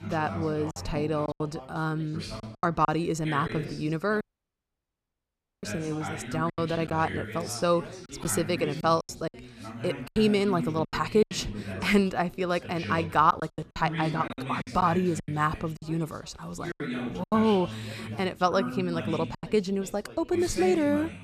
that was titled um our body is a map of the universe, and it was this download that I got, and it felt so specific, and it felt like it came in like a little package. And I feel like, and I got like the type, ti- I got like our body is a map of the universe, and I was like, whoa! And it felt like it came in like a little package, and it was like, open this later,